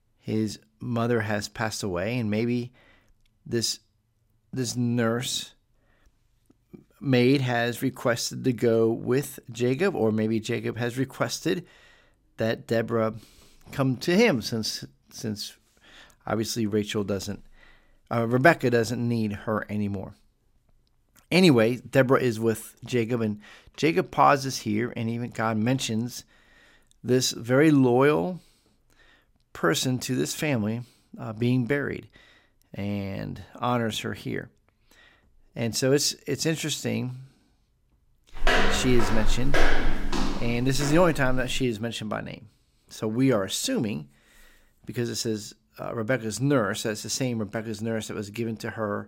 His mother has passed away, and maybe this this nurse maid has requested to go with Jacob, or maybe Jacob has requested that Deborah, Come to him, since since obviously Rachel doesn't uh, Rebecca doesn't need her anymore. Anyway, Deborah is with Jacob, and Jacob pauses here, and even God mentions this very loyal person to this family uh, being buried, and honors her here. And so it's it's interesting that she is mentioned, and this is the only time that she is mentioned by name. So we are assuming, because it says uh, Rebecca's nurse, that's the same Rebecca's nurse that was given to her